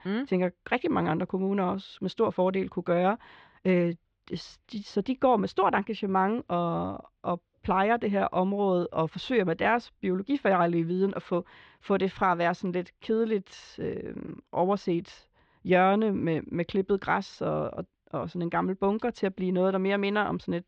mm. tænker, rigtig mange andre kommuner også med stor fordel kunne gøre. Øh, de, så de går med stort engagement og og plejer det her område og forsøger med deres biologifaglige viden at få, få det fra at være sådan lidt kedeligt øh, overset hjørne med, med klippet græs og, og, og sådan en gammel bunker til at blive noget, der mere minder om sådan et,